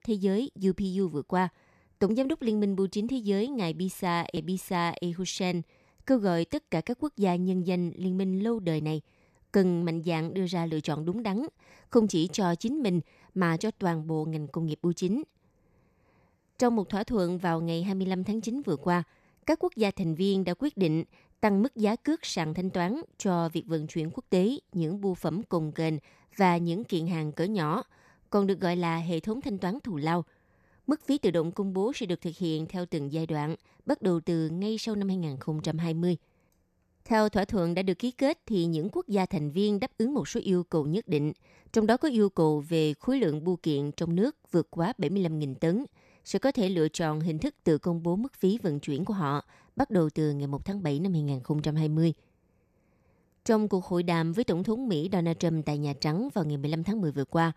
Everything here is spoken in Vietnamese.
Thế giới UPU vừa qua, Tổng giám đốc Liên minh Bưu Chính Thế giới Ngài Bisa Ebisa Ehusen kêu gọi tất cả các quốc gia nhân dân liên minh lâu đời này cần mạnh dạn đưa ra lựa chọn đúng đắn, không chỉ cho chính mình mà cho toàn bộ ngành công nghiệp bưu chính. Trong một thỏa thuận vào ngày 25 tháng 9 vừa qua, các quốc gia thành viên đã quyết định tăng mức giá cước sàn thanh toán cho việc vận chuyển quốc tế những bưu phẩm cùng kền và những kiện hàng cỡ nhỏ, còn được gọi là hệ thống thanh toán thù lao, Mức phí tự động công bố sẽ được thực hiện theo từng giai đoạn, bắt đầu từ ngay sau năm 2020. Theo thỏa thuận đã được ký kết thì những quốc gia thành viên đáp ứng một số yêu cầu nhất định, trong đó có yêu cầu về khối lượng bu kiện trong nước vượt quá 75.000 tấn, sẽ có thể lựa chọn hình thức tự công bố mức phí vận chuyển của họ, bắt đầu từ ngày 1 tháng 7 năm 2020. Trong cuộc hội đàm với Tổng thống Mỹ Donald Trump tại Nhà Trắng vào ngày 15 tháng 10 vừa qua,